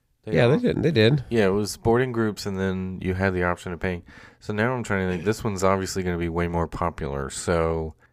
are? they did. They did. Yeah, it was boarding groups, and then you had the option of paying. So now I'm trying to think. This one's obviously going to be way more popular. So,